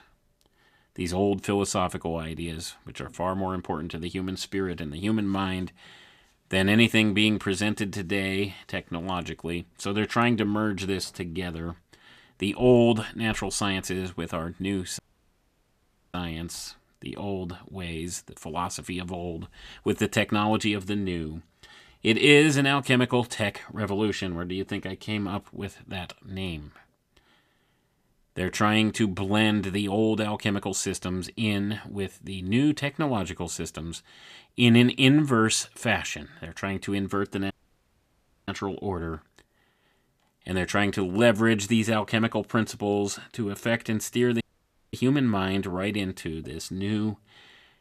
these old philosophical ideas, which are far more important to the human spirit and the human mind than anything being presented today technologically. So they're trying to merge this together the old natural sciences with our new science, the old ways, the philosophy of old, with the technology of the new. It is an alchemical tech revolution. Where do you think I came up with that name? They're trying to blend the old alchemical systems in with the new technological systems in an inverse fashion. They're trying to invert the natural order, and they're trying to leverage these alchemical principles to affect and steer the human mind right into this new